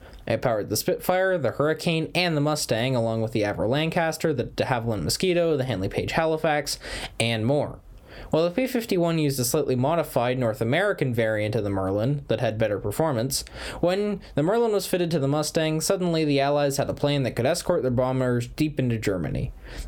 It powered the Spitfire, the Hurricane, and the Mustang, along with the Avro Lancaster, the De Havilland Mosquito, the Hanley Page Halifax, and more. While the P 51 used a slightly modified North American variant of the Merlin that had better performance, when the Merlin was fitted to the Mustang, suddenly the Allies had a plane that could escort their bombers deep into Germany.